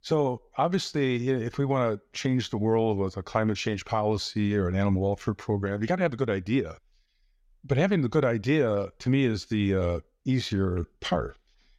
so obviously if we want to change the world with a climate change policy or an animal welfare program you got to have a good idea but having the good idea to me is the uh, easier part